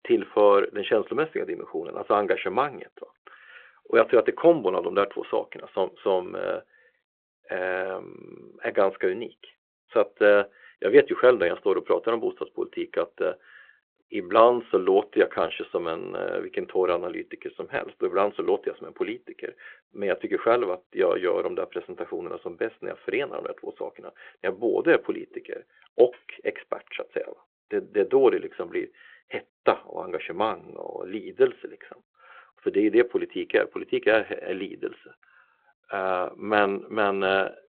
tillför den känslomässiga dimensionen, alltså engagemanget. Va. Och jag tror att det är kombon av de där två sakerna som, som eh, är ganska unik. Så att jag vet ju själv när jag står och pratar om bostadspolitik att ibland så låter jag kanske som en vilken torr analytiker som helst och ibland så låter jag som en politiker. Men jag tycker själv att jag gör de där presentationerna som bäst när jag förenar de här två sakerna. När jag både är politiker och expert så att säga. Det, det är då det liksom blir hetta och engagemang och lidelse liksom. För det är ju det politik är. Politik är, är lidelse. Men, men